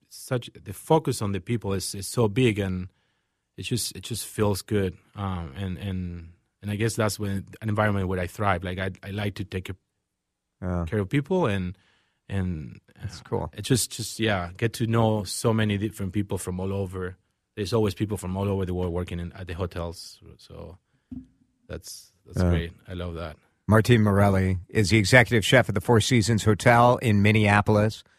such the focus on the people is, is so big, and it just it just feels good, uh, and and and I guess that's when an environment where I thrive. Like I, I like to take care uh. of people and. And it's cool. It just, just yeah, get to know so many different people from all over. There's always people from all over the world working in, at the hotels. So that's that's uh, great. I love that. Martin Morelli is the executive chef of the Four Seasons Hotel in Minneapolis,